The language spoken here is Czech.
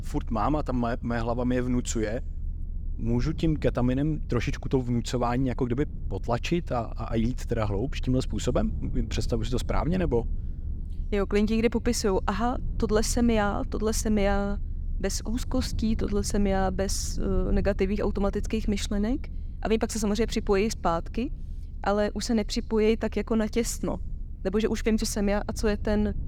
furt mám a tam mé, mé hlava mi je vnucuje, můžu tím ketaminem trošičku to vnucování jako kdyby potlačit a, a jít teda hloubš tímhle způsobem? Představuji si to správně? nebo? Jo, klienti kdy popisují, aha, tohle jsem já, tohle jsem já bez úzkostí, tohle jsem já bez uh, negativních automatických myšlenek. A vím, pak se samozřejmě připojí zpátky, ale už se nepřipojí tak jako natěsno. Nebo že už vím, co jsem já a co je ten